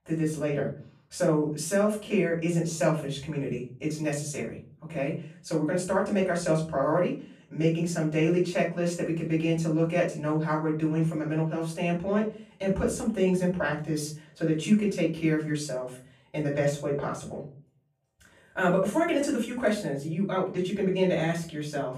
to this later. So self care isn't selfish, community, it's necessary. Okay, so we're going to start to make ourselves a priority, making some daily checklists that we can begin to look at to know how we're doing from a mental health standpoint, and put some things in practice so that you can take care of yourself in the best way possible. Um, but before I get into the few questions you uh, that you can begin to ask yourself